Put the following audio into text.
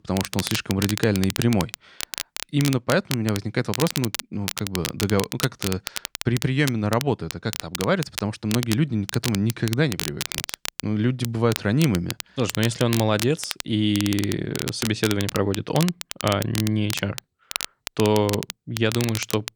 потому что он слишком радикальный и прямой. Именно поэтому у меня возникает вопрос, ну, ну как бы, договор- ну, как-то при приеме на работу это как-то обговаривается, потому что многие люди к этому никогда не привыкнут. Ну, люди бывают ранимыми. Слушай, но ну, если он молодец, и собеседование проводит он, а не HR, то я думаю, что